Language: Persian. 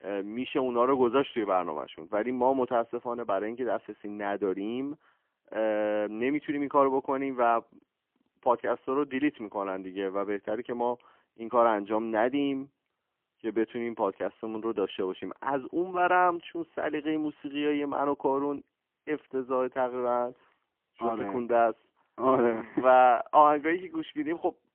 میشه اونا رو گذاشت توی برنامهشون ولی ما متاسفانه برای اینکه دسترسی نداریم نمیتونیم این کارو بکنیم و پادکست ها رو دیلیت میکنن دیگه و بهتری که ما این کار انجام ندیم که بتونیم پادکستمون رو داشته باشیم از اون چون سلیقه موسیقی های من و کارون افتضاح تقریبا شده کنده است آره. آره. و آهنگایی که گوش میدیم خب